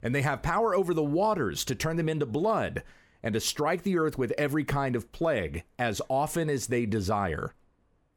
And they have power over the waters to turn them into blood, and to strike the earth with every kind of plague, as often as they desire.